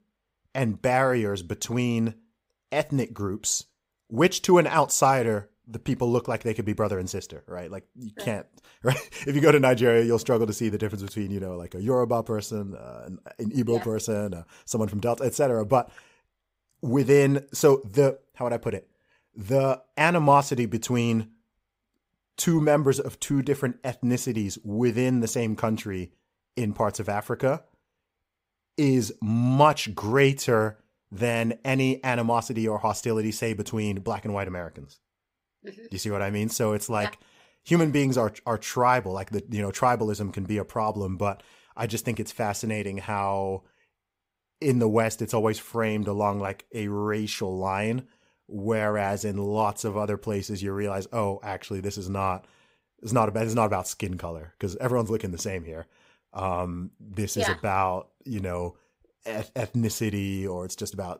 and barriers between ethnic groups, which to an outsider. The people look like they could be brother and sister, right? Like, you can't, right? if you go to Nigeria, you'll struggle to see the difference between, you know, like a Yoruba person, uh, an, an Igbo yeah. person, uh, someone from Delta, etc. But within, so the, how would I put it? The animosity between two members of two different ethnicities within the same country in parts of Africa is much greater than any animosity or hostility, say, between black and white Americans. Mm-hmm. you see what i mean so it's like yeah. human beings are are tribal like the you know tribalism can be a problem but i just think it's fascinating how in the west it's always framed along like a racial line whereas in lots of other places you realize oh actually this is not it's not about it's not about skin color cuz everyone's looking the same here um this yeah. is about you know eth- ethnicity or it's just